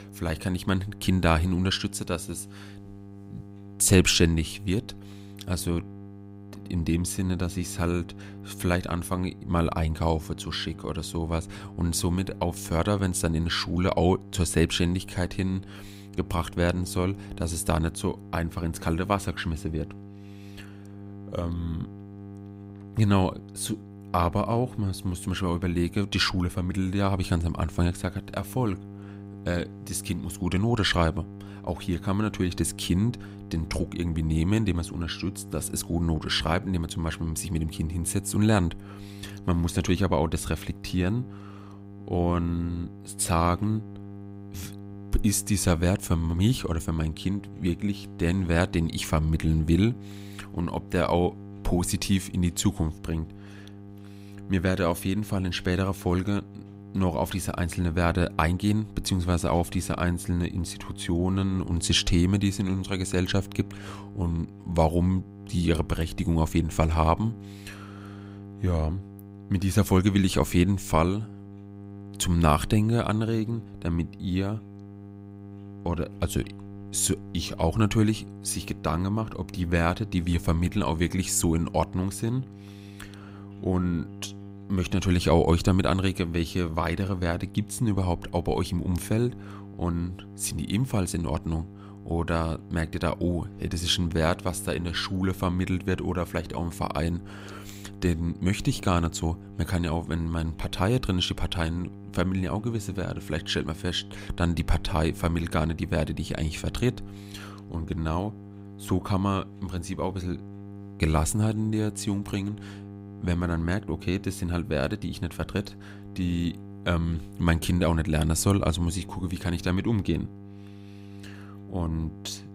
vielleicht kann ich mein Kind dahin unterstützen, dass es selbstständig wird. Also in dem Sinne, dass ich es halt vielleicht anfange, mal einkaufe zu so schicken oder sowas und somit auch Förder, wenn es dann in der Schule auch zur Selbstständigkeit hin gebracht werden soll, dass es da nicht so einfach ins kalte Wasser geschmissen wird genau, aber auch man muss zum Beispiel auch überlegen, die Schule vermittelt ja, habe ich ganz am Anfang ja gesagt, hat Erfolg. Das Kind muss gute Noten schreiben. Auch hier kann man natürlich das Kind den Druck irgendwie nehmen, indem man es unterstützt, dass es gute Noten schreibt, indem man zum Beispiel sich mit dem Kind hinsetzt und lernt. Man muss natürlich aber auch das reflektieren und sagen ist dieser Wert für mich oder für mein Kind wirklich den Wert, den ich vermitteln will und ob der auch positiv in die Zukunft bringt. Mir werde auf jeden Fall in späterer Folge noch auf diese einzelnen Werte eingehen beziehungsweise auch auf diese einzelnen Institutionen und Systeme, die es in unserer Gesellschaft gibt und warum die ihre Berechtigung auf jeden Fall haben. Ja, mit dieser Folge will ich auf jeden Fall zum Nachdenken anregen, damit ihr also, ich auch natürlich sich Gedanken gemacht, ob die Werte, die wir vermitteln, auch wirklich so in Ordnung sind. Und möchte natürlich auch euch damit anregen, welche weitere Werte gibt es denn überhaupt auch bei euch im Umfeld? Und sind die ebenfalls in Ordnung? Oder merkt ihr da, oh, das ist ein Wert, was da in der Schule vermittelt wird oder vielleicht auch im Verein? Den möchte ich gar nicht so. Man kann ja auch, wenn meine Partei drin ist, die vermitteln ja auch gewisse Werte. Vielleicht stellt man fest, dann die Partei gar nicht die Werte, die ich eigentlich vertrete. Und genau so kann man im Prinzip auch ein bisschen Gelassenheit in die Erziehung bringen, wenn man dann merkt, okay, das sind halt Werte, die ich nicht vertrete, die ähm, mein Kind auch nicht lernen soll. Also muss ich gucken, wie kann ich damit umgehen. Und